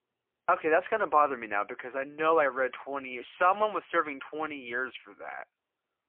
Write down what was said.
Okay, that's gonna bother me now because I know I read 20 years. Someone was serving 20 years for that.